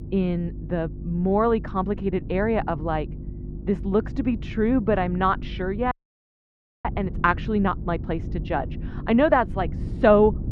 in the morally complicated area of like, this looks to be true, but I'm not sure yet. And it's actually not my place to judge. I know that's like so